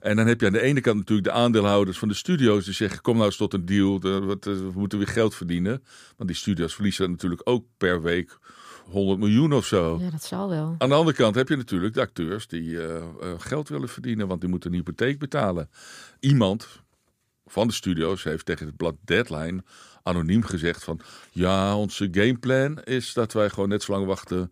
En dan heb je aan de ene kant natuurlijk de aandeelhouders van de studio's. die zeggen: Kom nou eens tot een deal. We moeten weer geld verdienen. Want die studio's verliezen natuurlijk ook per week 100 miljoen of zo. Ja, dat zal wel. Aan de andere kant heb je natuurlijk de acteurs. die geld willen verdienen, want die moeten een hypotheek betalen. Iemand. Van de studio's ze heeft tegen het blad Deadline anoniem gezegd: van ja, onze gameplan is dat wij gewoon net zo lang wachten